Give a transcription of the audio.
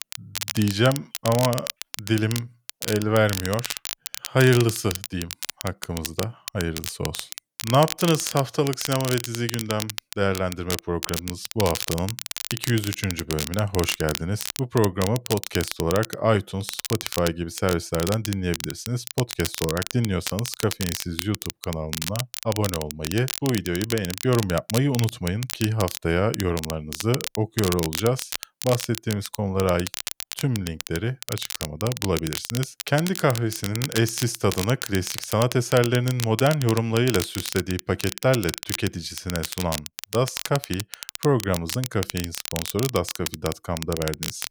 diyeceğim ama dilim el vermiyor. Hayırlısı diyeyim hakkımızda hayırlısı olsun. Ne yaptınız? Haftalık sinema ve dizi gündem değerlendirme programımız bu haftanın 203. bölümüne hoş geldiniz. Bu programı podcast olarak iTunes, Spotify gibi servislerden dinleyebilirsiniz. Podcast olarak dinliyorsanız kafein siz YouTube kanalına abone olmayı, bu videoyu beğenip yorum yapmayı unutmayın ki haftaya yorumlarınızı okuyor olacağız. Bahsettiğimiz konulara ait Tüm linkleri açıklamada bulabilirsiniz. Kendi kahvesinin eşsiz tadına klasik sanat eserlerinin modern yorumlarıyla süslediği paketlerle tüketicisine sunan Das Café. Programımızın kafein sponsoru daskafi.com'da verdiğiniz